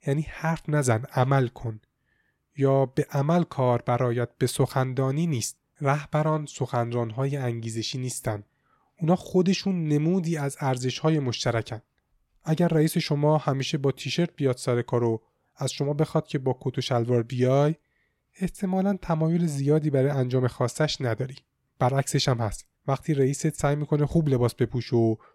یعنی حرف نزن عمل کن یا به عمل کار برایت به سخندانی نیست رهبران سخندانهای انگیزشی نیستن اونا خودشون نمودی از ارزش های مشترکن اگر رئیس شما همیشه با تیشرت بیاد سر از شما بخواد که با کت و شلوار بیای احتمالا تمایل زیادی برای انجام خاصش نداری برعکسش هم هست وقتی رئیست سعی میکنه خوب لباس بپوش و